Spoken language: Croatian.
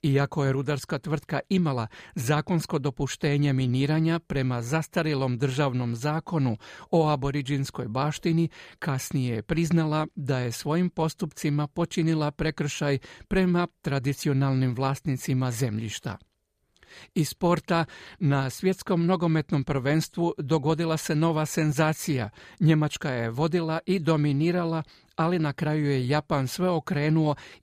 Iako je rudarska tvrtka imala zakonsko dopuštenje miniranja prema zastarilom državnom zakonu o aboriđinskoj baštini, kasnije je priznala da je svojim postupcima počinila prekršaj prema tradicionalnim vlasnicima zemljišta i sporta, na svjetskom nogometnom prvenstvu dogodila se nova senzacija. Njemačka je vodila i dominirala, ali na kraju je Japan sve okrenuo